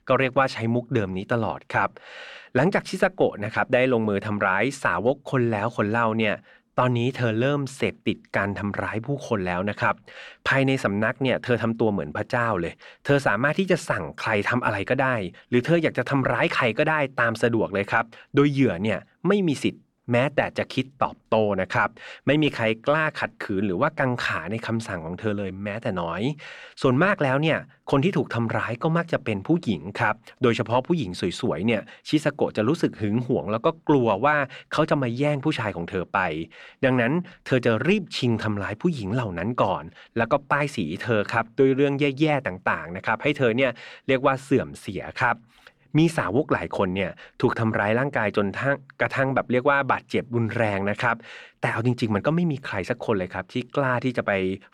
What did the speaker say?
ก็เรียกว่าใช้มุกเดิมนี้ตลอดครับหลังจากชิซโกะนะครับได้ลงมือทําร้ายสาวกคนแล้วคนเล่าเนี่ยตอนนี้เธอเริ่มเสกติดการทําร้ายผู้คนแล้วนะครับภายในสํานักเนี่ยเธอทําตัวเหมือนพระเจ้าเลยเธอสามารถที่จะสั่งใครทําอะไรก็ได้หรือเธออยากจะทําร้ายใครก็ได้ตามสะดวกเลยครับโดยเหยื่อเนี่ยไม่มีสิทธ์แม้แต่จะคิดตอบโต้นะครับไม่มีใครกล้าขัดขืนหรือว่ากังขาในคําสั่งของเธอเลยแม้แต่น้อยส่วนมากแล้วเนี่ยคนที่ถูกทําร้ายก็มักจะเป็นผู้หญิงครับโดยเฉพาะผู้หญิงสวยๆเนี่ยชิซโกะจะรู้สึกหึงหวงแล้วก็กลัวว่าเขาจะมาแย่งผู้ชายของเธอไปดังนั้นเธอจะรีบชิงทํร้ายผู้หญิงเหล่านั้นก่อนแล้วก็ป้ายสีเธอครับด้วยเรื่องแย่ๆต่างๆนะครับให้เธอเนี่ยเรียกว่าเสื่อมเสียครับมีสาวกหลายคนเนี่ยถูกทำร้ายร่างกายจนกระทั่งแบบเรียกว่าบาดเจ็บรุนแรงนะครับแต่เอาจริงๆมันก็ไม่มีใครสักคนเลยครับที่กล้าที่จะไป